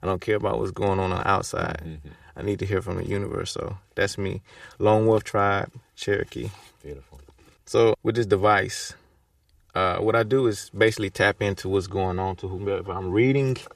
I don't care about what's going on, on outside. Mm-hmm. I need to hear from the universe. So that's me, long wolf tribe, Cherokee. Beautiful. So with this device. Uh, what i do is basically tap into what's going on to whom i'm reading